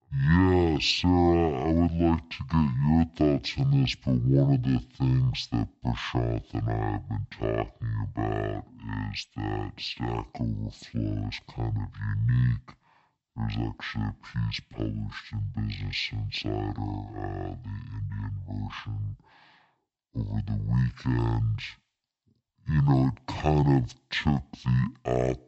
Yeah, Sarah, I would like to get your thoughts on this. But one of the things that Prashanth and I have been talking about is that Stack Overflow is kind of unique. There's actually a piece published in Business Insider, uh, the Indian version, over the weekend. You know, it kind of took the